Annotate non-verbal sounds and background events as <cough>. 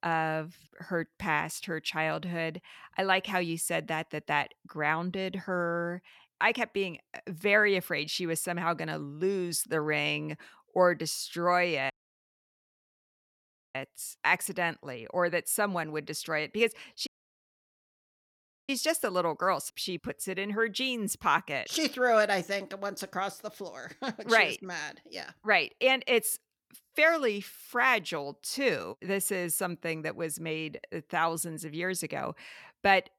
of her past her childhood i like how you said that that that grounded her i kept being very afraid she was somehow going to lose the ring or destroy it accidentally or that someone would destroy it because she's just a little girl so she puts it in her jeans pocket she threw it i think once across the floor <laughs> she right was mad yeah right and it's fairly fragile too this is something that was made thousands of years ago but